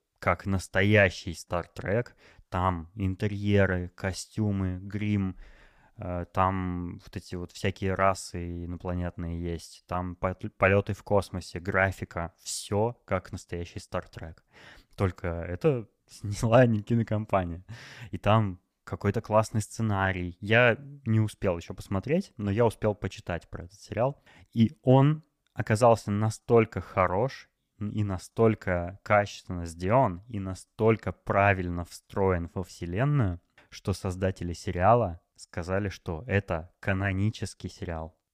как настоящий Стартрек. Трек. Там интерьеры, костюмы, грим, там вот эти вот всякие расы инопланетные есть, там полеты в космосе, графика. Все как настоящий Стартрек. Трек. Только это сняла не кинокомпания. И там... Какой-то классный сценарий. Я не успел еще посмотреть, но я успел почитать про этот сериал. И он оказался настолько хорош, и настолько качественно сделан, и настолько правильно встроен во Вселенную, что создатели сериала сказали, что это канонический сериал.